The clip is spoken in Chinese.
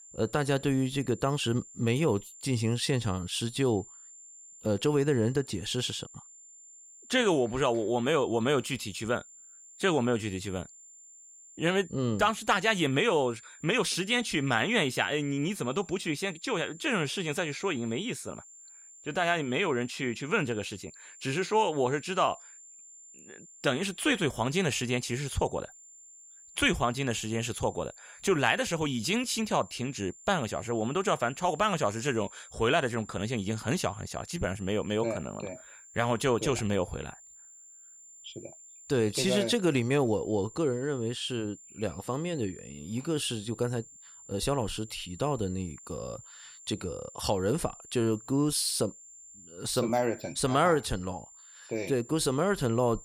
呃，大家对于这个当时没有进行现场施救，呃，周围的人的解释是什么？这个我不知道，我我没有我没有具体去问，这个我没有具体去问，因为当时大家也没有、嗯、没有时间去埋怨一下，哎，你你怎么都不去先救下这种事情再去说已经没意思了就大家也没有人去去问这个事情，只是说我是知道、呃，等于是最最黄金的时间其实是错过的，最黄金的时间是错过的。就来的时候已经心跳停止半个小时，我们都知道，反正超过半个小时，这种回来的这种可能性已经很小很小，基本上是没有没有可能了。然后就就是没有回来。是的，对，其实这个里面我，我我个人认为是两个方面的原因，一个是就刚才呃肖老师提到的那个。这个好人法就是 Good Sam, Sam, Samaritan,、啊、Samaritan Law，对,对 Good Samaritan Law，